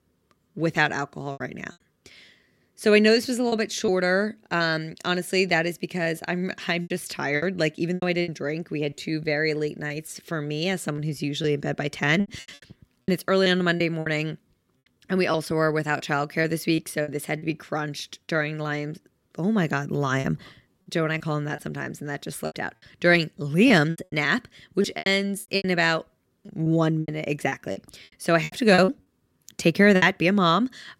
without alcohol right now. So I know this was a little bit shorter. Um, honestly, that is because I'm I'm just tired. Like even though I didn't drink, we had two very late nights for me as someone who's usually in bed by 10. And it's early on a Monday morning. And we also are without childcare this week, so this had to be crunched during Liam Oh my god, Liam. Joe and I call him that sometimes and that just slipped out. During Liam's nap, which ends in about 1 minute exactly. So I have to go take care of that be a mom